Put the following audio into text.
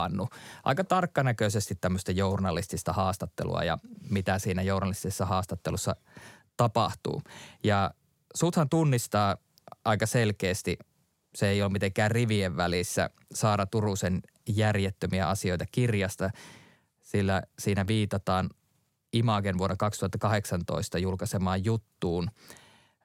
aika tarkkanäköisesti tämmöistä journalistista haastattelua ja mitä siinä journalistisessa haastattelussa tapahtuu. Ja suthan tunnistaa aika selkeästi, se ei ole mitenkään rivien välissä, Saara Turusen järjettömiä asioita kirjasta, sillä siinä viitataan imagen vuonna 2018 julkaisemaan juttuun –